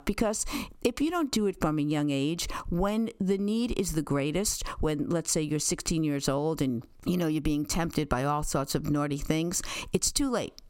because if you don't do it from a young age when the need is the greatest when let's say you're sixteen years old and you know you're being tempted by all sorts of naughty things it's too late